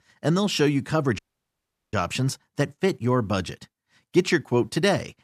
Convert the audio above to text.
and they'll show you coverage options that fit your budget. Get your quote today